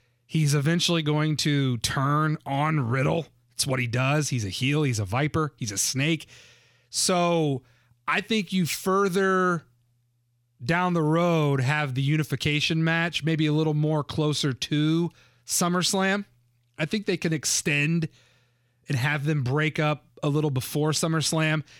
He's eventually going to turn on Riddle. It's what he does. He's a heel. He's a viper. He's a snake. So I think you further down the road have the unification match, maybe a little more closer to SummerSlam. I think they can extend and have them break up a little before SummerSlam